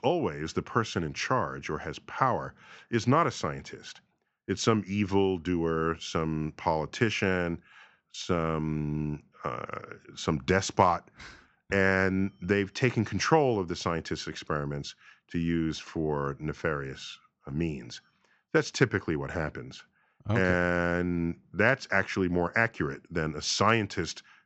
always the person in charge or has power is not a scientist. It's some evil doer, some politician, some uh, some despot. and they've taken control of the scientists' experiments to use for nefarious means. that's typically what happens. Okay. and that's actually more accurate than a scientist